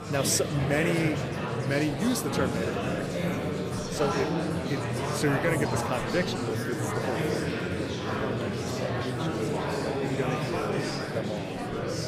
Now, mm-hmm. so many. Many use the term Native American and Native, so it it so you're going to get this contradiction. But this is the whole thing: like you you've got a diverse population, so you're gonna you're gonna hear them all.